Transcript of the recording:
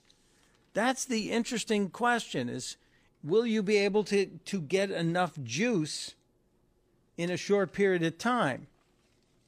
that's the interesting question is will you be able to, to get enough juice in a short period of time?